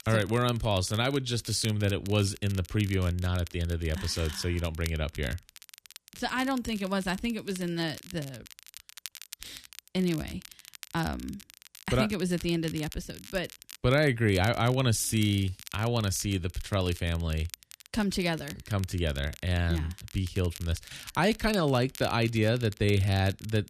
so. right, we're on pause. And I would just assume that it was in the preview and not at the end of the episode so you don't bring it up here. So I don't think it was. I think it was in the the anyway um i but think I, it was at the end of the episode but but i agree i, I want to see i want to see the petrelli family come together come together and yeah. be healed from this i kind of like the idea that they had that